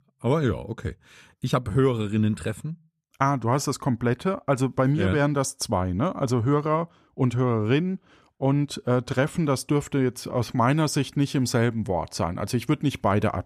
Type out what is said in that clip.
aber ja okay. Ich habe Hörerinnen treffen. Ah, du hast das Komplette. Also bei mir ja. wären das zwei, ne? Also Hörer und Hörerin und äh, Treffen, das dürfte jetzt aus meiner Sicht nicht im selben Wort sein. Also ich würde nicht beide